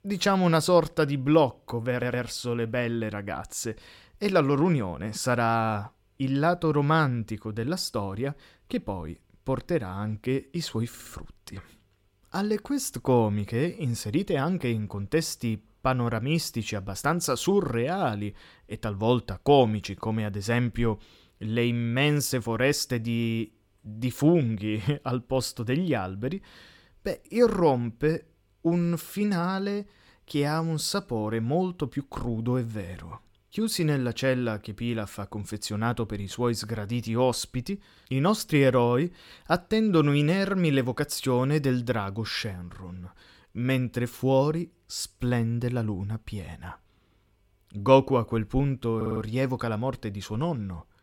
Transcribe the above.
diciamo, una sorta di blocco verso le belle ragazze, e la loro unione sarà il lato romantico della storia che poi porterà anche i suoi frutti. Alle quest comiche, inserite anche in contesti panoramistici abbastanza surreali e talvolta comici, come ad esempio le immense foreste di... di funghi al posto degli alberi, beh, irrompe un finale che ha un sapore molto più crudo e vero. Chiusi nella cella che Pilaf ha confezionato per i suoi sgraditi ospiti, i nostri eroi attendono inermi l'evocazione del drago Shenron, mentre fuori splende la luna piena. Goku a quel punto rievoca la morte di suo nonno,